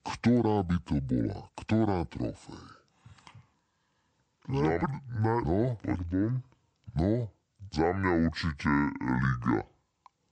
ktorá by to bola, ktorá trofej? Za, no? no, za mňa určite Liga